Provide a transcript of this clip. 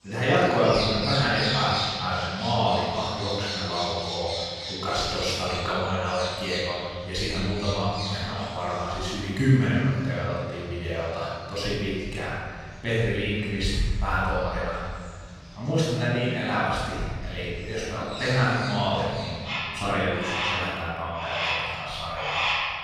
Me tehdään jatkoajalla semmonen vähän epämääräinen maali, Ahti Oksanen laukoo, Lukas Dostalin kamoin alle kiekon, ja siitä muutama, no varmaan siis yli 10 minuuttia katsottiin videolta, tosi pitkään, Petri Linkvist päätuomarina. Mä muistan tämän niin elävästi, eli jos me tehdään se maali, niin sarja 1 ja lähdetään Tampereelle jatkaa sarjaa,